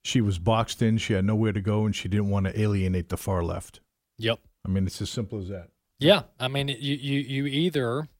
she was boxed in she had nowhere to go and she didn't want to alienate the far left yep. I mean it's as simple as that. So. Yeah, I mean you, you, you either